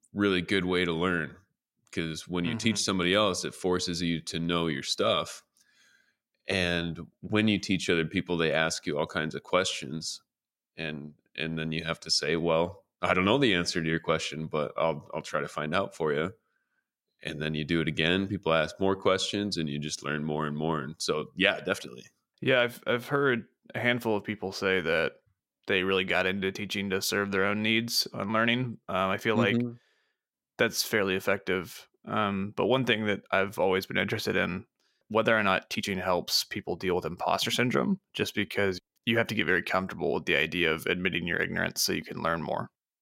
really good way to learn because when you mm-hmm. teach somebody else, it forces you to know your stuff and when you teach other people they ask you all kinds of questions and and then you have to say well i don't know the answer to your question but i'll i'll try to find out for you and then you do it again people ask more questions and you just learn more and more and so yeah definitely yeah i've i've heard a handful of people say that they really got into teaching to serve their own needs on learning um, i feel mm-hmm. like that's fairly effective um, but one thing that i've always been interested in whether or not teaching helps people deal with imposter syndrome, just because you have to get very comfortable with the idea of admitting your ignorance, so you can learn more.